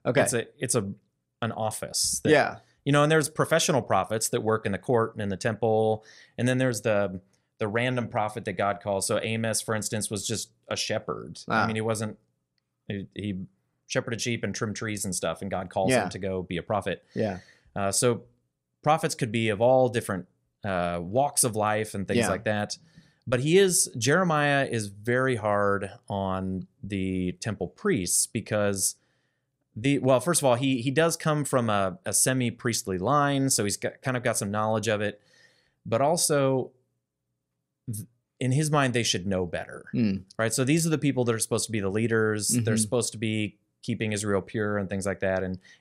Okay, it's a it's a an office. That, yeah, you know, and there's professional prophets that work in the court and in the temple, and then there's the the random prophet that God calls. So Amos, for instance, was just a shepherd. Ah. I mean, he wasn't he, he shepherded sheep and trimmed trees and stuff, and God calls yeah. him to go be a prophet. Yeah, uh, so prophets could be of all different uh walks of life and things yeah. like that but he is jeremiah is very hard on the temple priests because the well first of all he he does come from a, a semi-priestly line so he's got, kind of got some knowledge of it but also th- in his mind they should know better mm. right so these are the people that are supposed to be the leaders mm-hmm. they're supposed to be keeping Israel pure and things like that. And